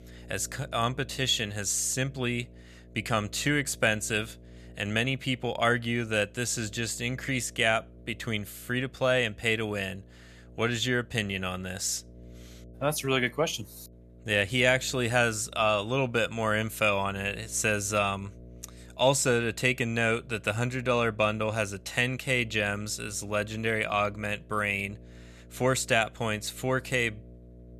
as competition has simply become too expensive and many people argue that this is just increased gap between free-to-play and pay-to-win what is your opinion on this that's a really good question yeah he actually has a little bit more info on it it says um, also to take a note that the hundred dollar bundle has a ten k gems is legendary augment brain four stat points four k